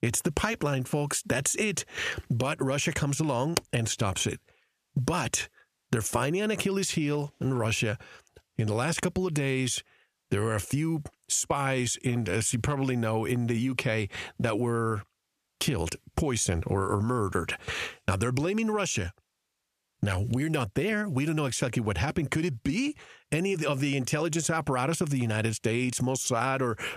It's the pipeline, folks. That's it. But Russia comes along and stops it. But they're finding an Achilles heel in Russia. In the last couple of days, there are a few. Spies in, as you probably know, in the UK that were killed, poisoned, or or murdered. Now they're blaming Russia. Now we're not there. We don't know exactly what happened. Could it be any of the, of the intelligence apparatus of the United States, Mossad, or